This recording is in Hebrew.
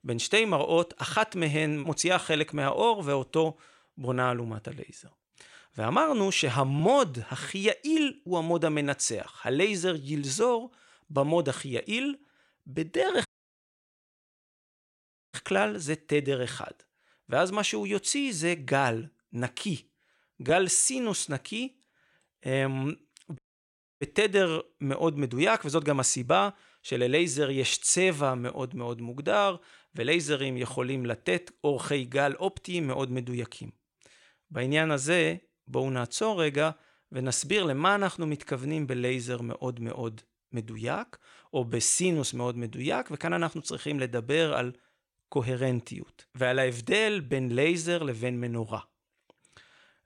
בין שתי מראות, אחת מהן מוציאה חלק מהאור, ואותו בונה אלומת הלייזר. ואמרנו שהמוד הכי יעיל הוא המוד המנצח. הלייזר ילזור במוד הכי יעיל, בדרך כלל זה תדר אחד. ואז מה שהוא יוציא זה גל נקי, גל סינוס נקי בתדר מאוד מדויק, וזאת גם הסיבה שללייזר יש צבע מאוד מאוד מוגדר, ולייזרים יכולים לתת אורכי גל אופטיים מאוד מדויקים. בעניין הזה, בואו נעצור רגע ונסביר למה אנחנו מתכוונים בלייזר מאוד מאוד מדויק, או בסינוס מאוד מדויק, וכאן אנחנו צריכים לדבר על... קוהרנטיות ועל ההבדל בין לייזר לבין מנורה.